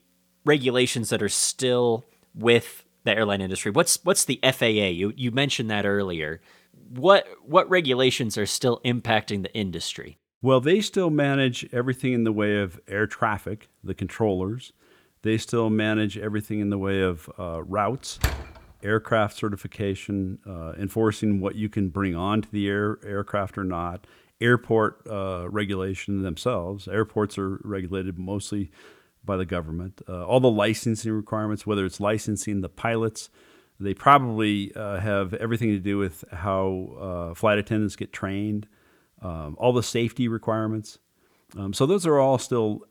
regulations that are still with the airline industry? What's, what's the FAA? You, you mentioned that earlier. What, what regulations are still impacting the industry? Well, they still manage everything in the way of air traffic, the controllers. They still manage everything in the way of uh, routes, aircraft certification, uh, enforcing what you can bring onto the air, aircraft or not. Airport uh, regulation themselves. Airports are regulated mostly by the government. Uh, all the licensing requirements, whether it's licensing the pilots, they probably uh, have everything to do with how uh, flight attendants get trained, um, all the safety requirements. Um, so those are all still